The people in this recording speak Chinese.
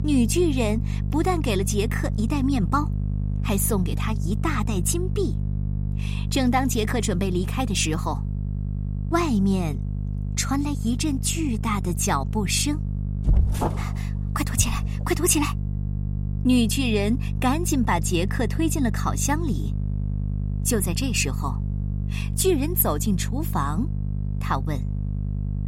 女巨人不但给了杰克一袋面包，还送给他一大袋金币。正当杰克准备离开的时候，外面传来一阵巨大的脚步声。啊、快躲起来！快躲起来！女巨人赶紧把杰克推进了烤箱里。就在这时候，巨人走进厨房，他问